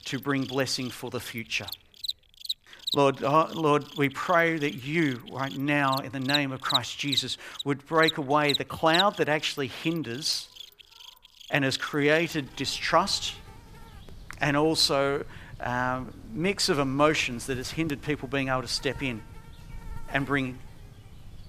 to bring blessing for the future. Lord, oh, Lord, we pray that you, right now, in the name of Christ Jesus, would break away the cloud that actually hinders and has created distrust and also a mix of emotions that has hindered people being able to step in and bring